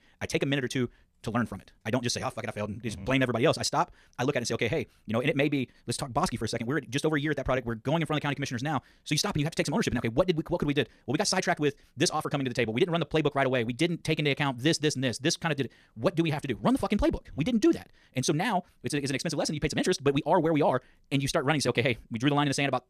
I take a minute or two to learn from it. I don't just say, Oh fuck it. I failed and just mm-hmm. blame everybody else. I stop. I look at it and say, okay, Hey, you know, and it may be. Let's talk Bosky for a second. We're at just over a year at that product. We're going in front of the county commissioners now, so you stop and you have to take some ownership. And now, okay, what did we? What could we did? Well, we got sidetracked with this offer coming to the table. We didn't run the playbook right away. We didn't take into account this, this, and this. This kind of did it. What do we have to do? Run the fucking playbook. We didn't do that, and so now it's is an expensive lesson. You paid some interest, but we are where we are, and you start running. You say, okay, hey, we drew the line in the sand about.